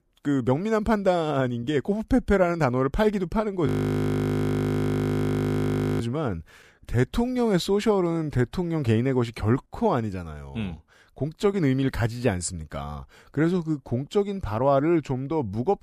그 명민한 판단인 게 코프페페라는 단어를 팔기도 파는 거지만 대통령의 소셜은 대통령 개인의 것이 결코 아니잖아요 음. 공적인 의미를 가지지 않습니까 그래서 그 공적인 발화를 좀더